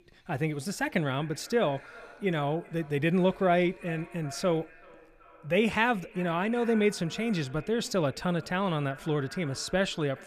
I think it was the second round, but still, you know, they, they didn't look right, and and so they have. You know, I know they made some changes, but there's still a ton of talent on that Florida team, especially up